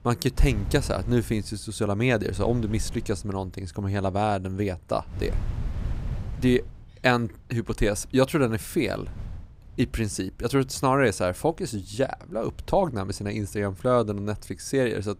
man kan ju tänka så här, att nu finns det sociala medier, så om du misslyckas med någonting så kommer hela världen veta det. Det är en hypotes, jag tror den är fel, i princip. Jag tror att snarare det snarare är så här folk är så jävla upptagna med sina Instagram-flöden och Netflix-serier så